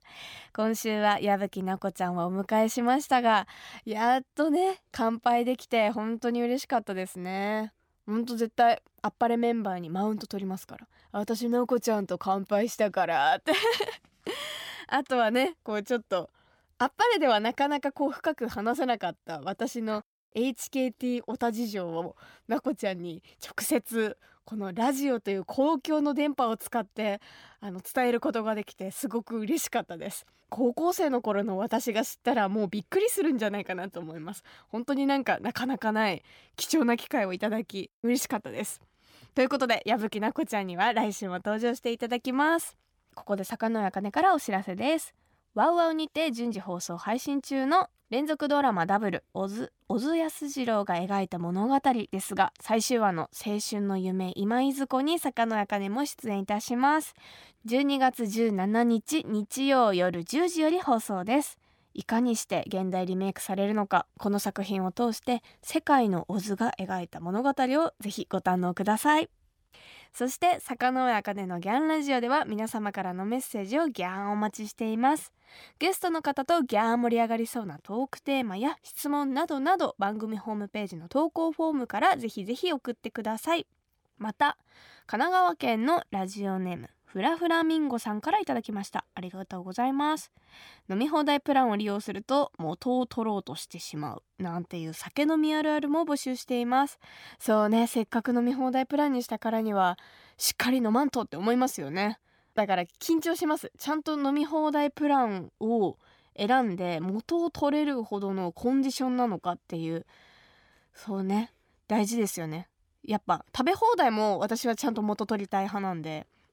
今週は矢吹なこちゃんをお迎えしましたがやっとね乾杯できて本当に嬉しかったですね本当絶対アッパレメンバーにマウント取りますから私なこちゃんと乾杯したからって あとはねこうちょっとアッパレではなかなかこう深く話せなかった私の HKT オタじじょうをナコちゃんに直接このラジオという公共の電波を使ってあの伝えることができてすごく嬉しかったです高校生の頃の私が知ったらもうびっくりするんじゃないかなと思います本当になんかなかなかない貴重な機会をいただき嬉しかったですということで矢吹ナコちゃんには来週も登場していただきますここで坂のやカか,からお知らせですわうわうにて順次放送配信中の連続ドラマルオズ、オズヤスジローが描いた物語ですが、最終話の青春の夢、今泉子に坂のやかも出演いたします。12月17日、日曜夜10時より放送です。いかにして現代リメイクされるのか、この作品を通して、世界のオズが描いた物語をぜひご堪能ください。そして、坂のやかでのギャンラジオでは皆様からのメッセージをギャンお待ちしています。ゲストの方とギャン盛り上がりそうなトークテーマや質問などなど番組ホームページの投稿フォームからぜひぜひ送ってください。また、神奈川県のラジオネーム。フラフラミンゴさんから頂きました。ありがとうございます。飲み放題プランを利用すると元を取ろうとしてしまう。なんていう酒飲みあるあるも募集しています。そうね、せっかく飲み放題プランにしたからにはしっかり飲まんとって思いますよね。だから緊張します。ちゃんと飲み放題プランを選んで元を取れるほどのコンディションなのかっていう。そうね、大事ですよね。やっぱ食べ放題も私はちゃんと元取りたい派なんで。